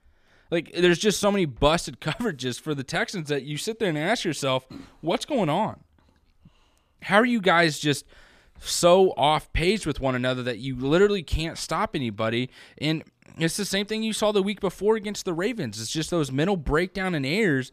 Like, there's just so many busted coverages for the Texans that you sit there and ask yourself, what's going on? how are you guys just so off page with one another that you literally can't stop anybody and it's the same thing you saw the week before against the ravens it's just those mental breakdown and errors